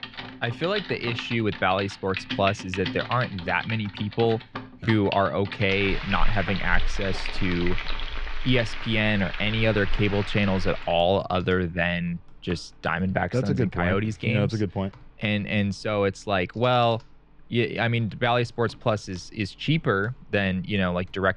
I feel like the issue with Bally Sports Plus is that there aren't that many people who are okay not having access to ESPN or any other cable channels at all, other than just Diamondbacks that's Sons, a good and Coyotes point. games? No, that's a good point. And, and so it's like, well, yeah, I mean, Valley Sports Plus is is cheaper than, you know, like